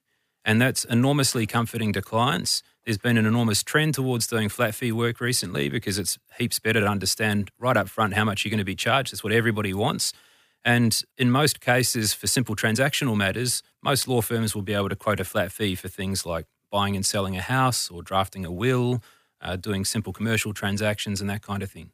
And that's enormously comforting to clients. There's been an enormous trend towards doing flat fee work recently because it's heaps better to understand right up front how much you're going to be charged. That's what everybody wants. And in most cases, for simple transactional matters, most law firms will be able to quote a flat fee for things like buying and selling a house or drafting a will uh, doing simple commercial transactions and that kind of thing